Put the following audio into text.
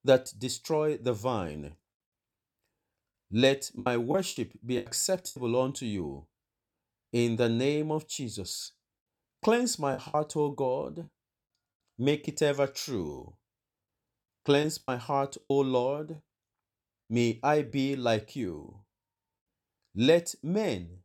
that destroy the vine. Let my worship be acceptable unto you in the name of Jesus. Cleanse my heart, O God, make it ever true. Cleanse my heart, O Lord, may I be like you. Let men